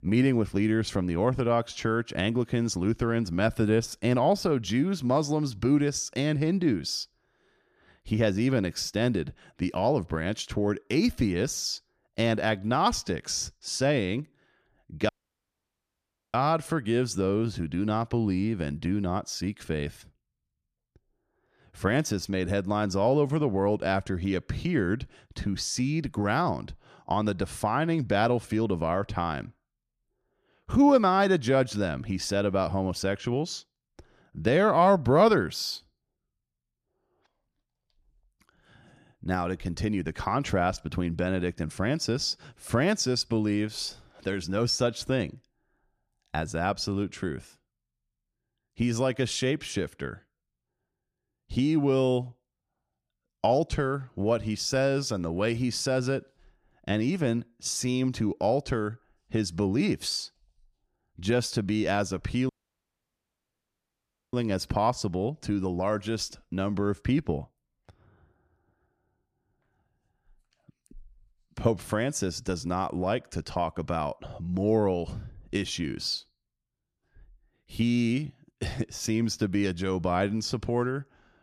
Meeting with leaders from the Orthodox Church, Anglicans, Lutherans, Methodists, and also Jews, Muslims, Buddhists, and Hindus. He has even extended the olive branch toward atheists and agnostics, saying, God forgives those who do not believe and do not seek faith. Francis made headlines all over the world after he appeared to seed ground on the defining battlefield of our time. Who am I to judge them? He said about homosexuals. They're our brothers. Now, to continue the contrast between Benedict and Francis, Francis believes there's no such thing as absolute truth. He's like a shapeshifter, he will alter what he says and the way he says it, and even seem to alter his beliefs. Just to be as appealing as possible to the largest number of people. Pope Francis does not like to talk about moral issues. He seems to be a Joe Biden supporter,